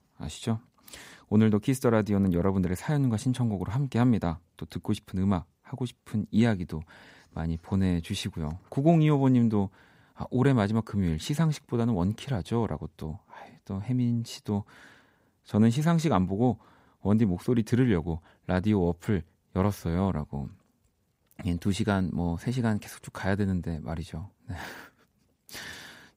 아시죠? 오늘도 키스터 라디오는 여러분들의 사연과 신청곡으로 함께 합니다. 또 듣고 싶은 음악, 하고 싶은 이야기도 많이 보내주시고요. 902호분님도 아, 올해 마지막 금요일 시상식보다는 원키라죠?라고 또또 해민 씨도 저는 시상식 안 보고. 원디 목소리 들으려고, 라디오 어플 열었어요, 라고. 2시간, 뭐, 3시간 계속 쭉 가야 되는데 말이죠.